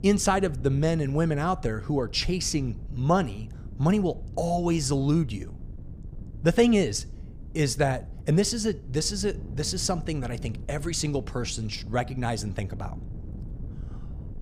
inside of the men and women out there who are chasing money, money will always elude you. The thing is is that and this is a this is a this is something that i think every single person should recognize and think about.